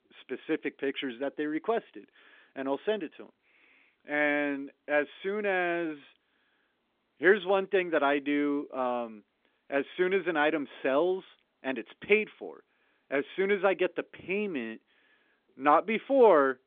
specific pictures that they requested and i'll send it to them and as soon as, here's one thing that I do. Um, as soon as an item sells and it's paid for, as soon as I get the payment, not before,